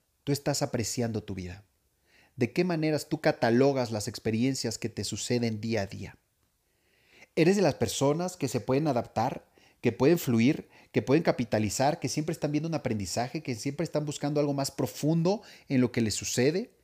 tú estás apreciando tu vida? ¿De qué maneras tú catalogas las experiencias que te suceden día a día? ¿Eres de las personas que se pueden adaptar? que pueden fluir, que pueden capitalizar, que siempre están viendo un aprendizaje, que siempre están buscando algo más profundo en lo que les sucede,